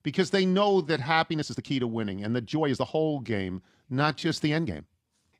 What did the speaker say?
because they know that happiness is the key to winning and that joy is the whole game, not just the end game.